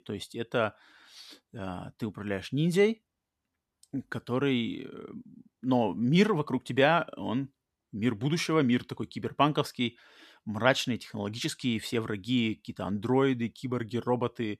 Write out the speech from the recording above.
То есть это ты управляешь ниндзей, который... Но мир вокруг тебя, он мир будущего, мир такой киберпанковский, мрачный, технологический, все враги, какие-то андроиды, киборги, роботы,